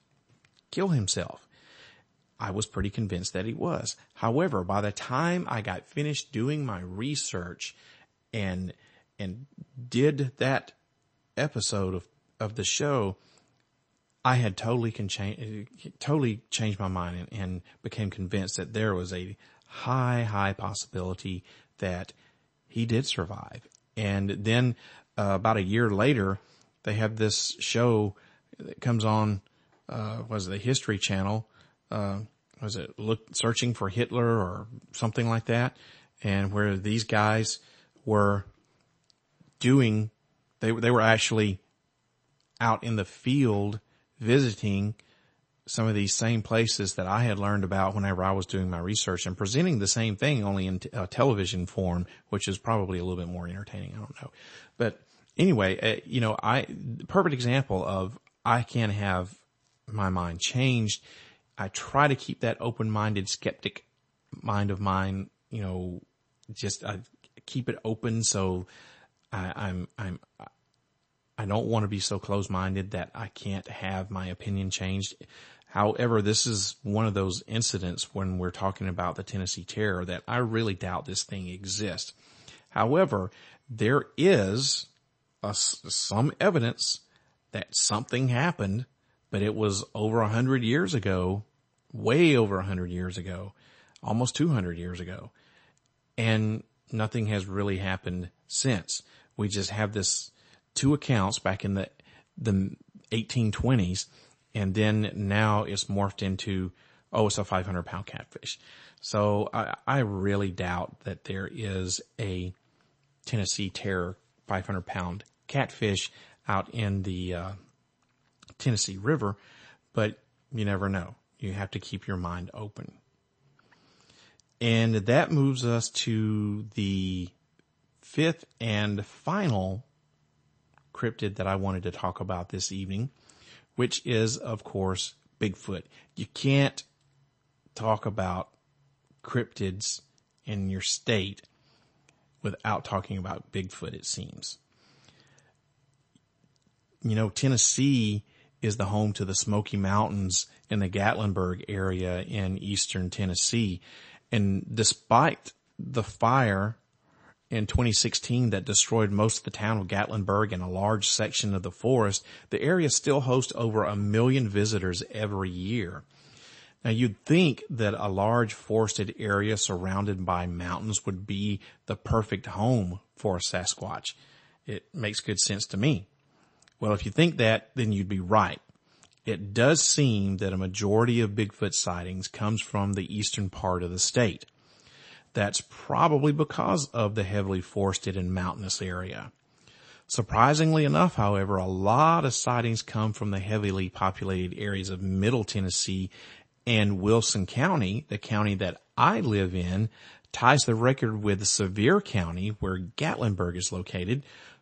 kill himself. I was pretty convinced that he was. However, by the time I got finished doing my research and and did that episode of of the show, I had totally concha- totally changed my mind and, and became convinced that there was a high high possibility that he did survive. And then uh, about a year later, they have this show that comes on uh, was the History Channel uh, was it look searching for Hitler or something like that, and where these guys were doing they they were actually out in the field, visiting some of these same places that I had learned about whenever I was doing my research and presenting the same thing only in t- a television form, which is probably a little bit more entertaining I don't know, but anyway uh, you know i the perfect example of I can't have my mind changed. I try to keep that open minded skeptic mind of mine you know just i uh, keep it open so i i'm i'm I, i don't want to be so closed-minded that i can't have my opinion changed however this is one of those incidents when we're talking about the tennessee terror that i really doubt this thing exists however there is a, some evidence that something happened but it was over a hundred years ago way over a hundred years ago almost 200 years ago and nothing has really happened since we just have this Two accounts back in the, the 1820s, and then now it's morphed into oh, it's a 500 pound catfish. So I, I really doubt that there is a Tennessee Terror 500 pound catfish out in the uh, Tennessee River, but you never know. You have to keep your mind open. And that moves us to the fifth and final. Cryptid that I wanted to talk about this evening, which is, of course, Bigfoot. You can't talk about cryptids in your state without talking about Bigfoot, it seems. You know, Tennessee is the home to the Smoky Mountains in the Gatlinburg area in eastern Tennessee. And despite the fire, in 2016 that destroyed most of the town of gatlinburg and a large section of the forest the area still hosts over a million visitors every year now you'd think that a large forested area surrounded by mountains would be the perfect home for a sasquatch it makes good sense to me. well if you think that then you'd be right it does seem that a majority of bigfoot sightings comes from the eastern part of the state. That's probably because of the heavily forested and mountainous area. Surprisingly enough, however, a lot of sightings come from the heavily populated areas of Middle Tennessee and Wilson County, the county that I live in, ties the record with Severe County, where Gatlinburg is located,